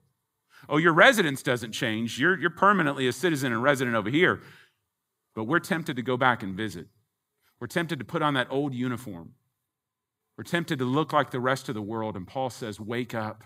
Oh, your residence doesn't change. You're, you're permanently a citizen and resident over here. But we're tempted to go back and visit. We're tempted to put on that old uniform. We're tempted to look like the rest of the world. And Paul says, Wake up.